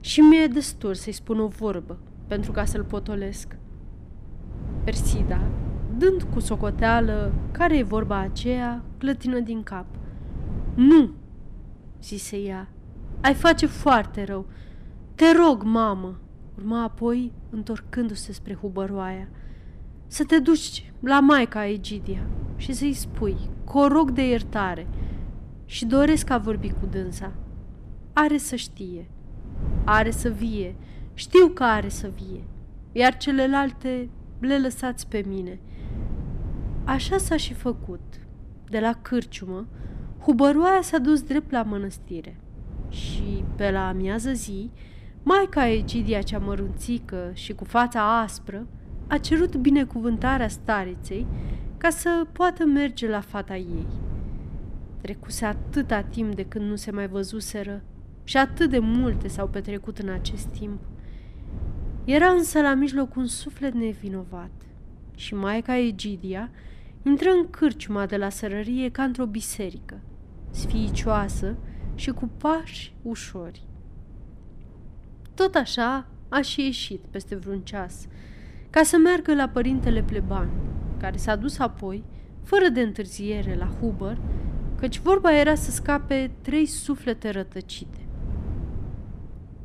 Și mi e destul să-i spun o vorbă pentru ca să-l potolesc. Persida dând cu socoteală care e vorba aceea, clătină din cap. Nu, zise ea, ai face foarte rău. Te rog, mamă, urma apoi, întorcându-se spre hubăroaia, să te duci la maica Egidia și să-i spui, cu rog de iertare și doresc a vorbi cu dânsa. Are să știe, are să vie, știu că are să vie, iar celelalte le lăsați pe mine. Așa s-a și făcut. De la Cârciumă, hubăroaia s-a dus drept la mănăstire. Și pe la amiază zi, maica Egidia cea mărunțică și cu fața aspră a cerut binecuvântarea stariței ca să poată merge la fata ei. Trecuse atâta timp de când nu se mai văzuseră și atât de multe s-au petrecut în acest timp. Era însă la mijloc un suflet nevinovat și maica Egidia intră în cârciuma de la sărărie ca într-o biserică, sfiicioasă și cu pași ușori. Tot așa a și ieșit peste vreun ceas ca să meargă la părintele pleban, care s-a dus apoi, fără de întârziere, la Huber, căci vorba era să scape trei suflete rătăcite.